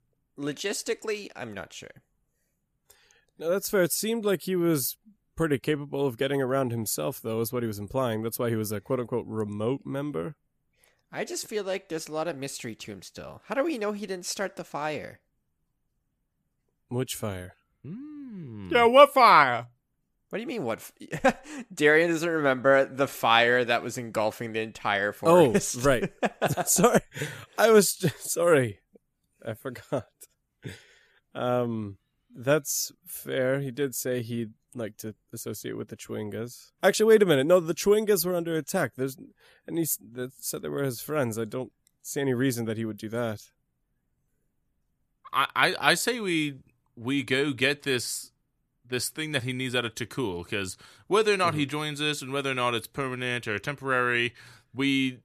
Logistically, I'm not sure. No, that's fair. It seemed like he was pretty capable of getting around himself, though, is what he was implying. That's why he was a quote unquote remote member. I just feel like there's a lot of mystery to him still. How do we know he didn't start the fire? Which fire? Mm. Yeah, what fire? What do you mean what Darian doesn't remember the fire that was engulfing the entire forest Oh right sorry I was just, sorry I forgot Um that's fair he did say he'd like to associate with the Chwingas Actually wait a minute no the Chwingas were under attack there's and he they said they were his friends I don't see any reason that he would do that I I I say we we go get this this thing that he needs out of to cool. Cause whether or not mm-hmm. he joins us and whether or not it's permanent or temporary, we